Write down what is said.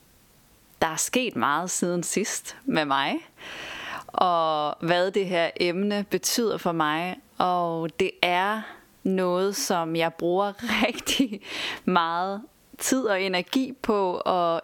der er sket meget siden sidst med mig, og hvad det her emne betyder for mig. Og det er noget, som jeg bruger rigtig meget tid og energi på at